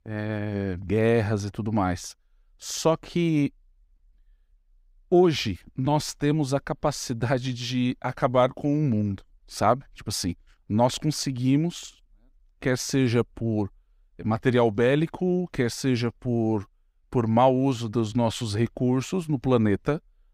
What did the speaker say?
é, guerras e tudo mais. Só que hoje nós temos a capacidade de acabar com o mundo, sabe? Tipo assim, nós conseguimos, quer seja por material bélico, quer seja por, por mau uso dos nossos recursos no planeta,